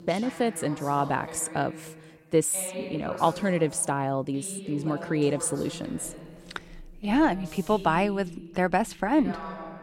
benefits and drawbacks of this, you know, alternative style? these, these more creative solutions. Yeah, I mean people buy with their best friend.